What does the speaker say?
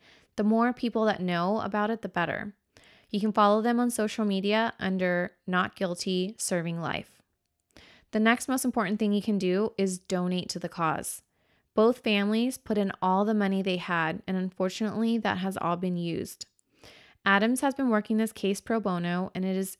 The more people that know about it, the better. You can follow them on social media under Not Guilty Serving Life. The next most important thing you can do is donate to the cause. Both families put in all the money they had, and unfortunately, that has all been used. Adams has been working this case pro bono, and it is